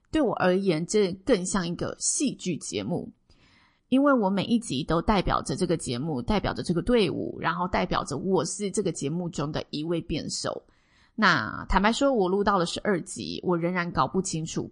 对我而言，这更像一个戏剧节目。因为我每一集都代表着这个节目，代表着这个队伍，然后代表着我是这个节目中的一位辩手。那坦白说，我录到了十二集，我仍然搞不清楚